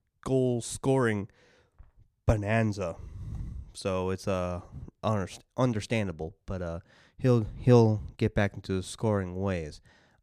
goal-scoring bonanza. So it's uh, underst- understandable. But uh, he'll, he'll get back into the scoring ways.